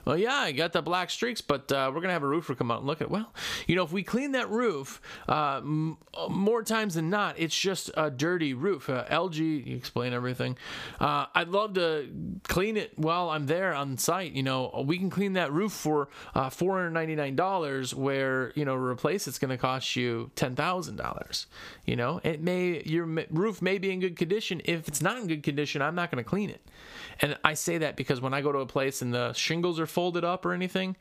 Well, yeah, I got the black streaks, but uh, we're gonna have a roofer come out and look at. It. Well, you know, if we clean that roof. Uh, m- more times than not, it's just a dirty roof. Uh, LG, you explain everything. Uh, I'd love to clean it while I'm there on site. You know, we can clean that roof for uh, $499. Where you know, replace it's going to cost you $10,000. You know, it may your roof may be in good condition. If it's not in good condition, I'm not going to clean it. And I say that because when I go to a place and the shingles are folded up or anything,